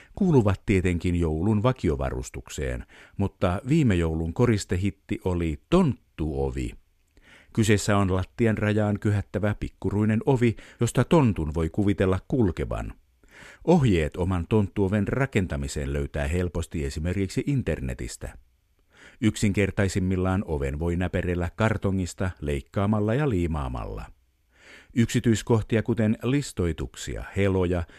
kuuluvat tietenkin joulun vakiovarustukseen, mutta viime joulun koristehitti oli tonttu. Ovi. Kyseessä on lattian rajaan kyhättävä pikkuruinen ovi, josta tontun voi kuvitella kulkevan. Ohjeet oman tonttuoven rakentamiseen löytää helposti esimerkiksi internetistä. Yksinkertaisimmillaan oven voi näperellä kartongista leikkaamalla ja liimaamalla. Yksityiskohtia kuten listoituksia, heloja